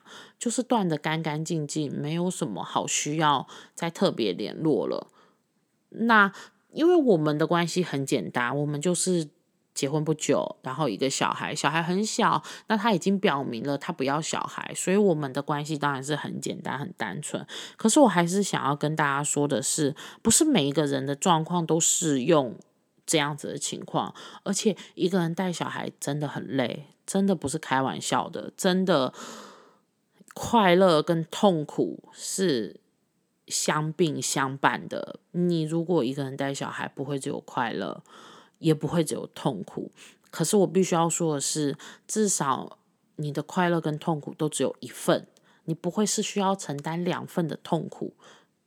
，就是断得干干净净，没有什么好需要再特别联络了。那。因为我们的关系很简单，我们就是结婚不久，然后一个小孩，小孩很小，那他已经表明了他不要小孩，所以我们的关系当然是很简单、很单纯。可是我还是想要跟大家说的是，不是每一个人的状况都适用这样子的情况，而且一个人带小孩真的很累，真的不是开玩笑的，真的快乐跟痛苦是。相并相伴的，你如果一个人带小孩，不会只有快乐，也不会只有痛苦。可是我必须要说的是，至少你的快乐跟痛苦都只有一份，你不会是需要承担两份的痛苦